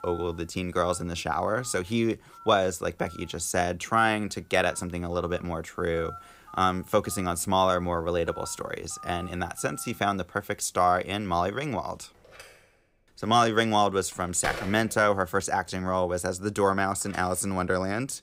ogle the teen girls in the shower. So he was, like Becky just said, trying to get at something a little bit more true, um, focusing on smaller, more relatable stories. And in that sense, he found the perfect star in Molly Ringwald. So Molly Ringwald was from Sacramento. Her first acting role was as the Dormouse in Alice in Wonderland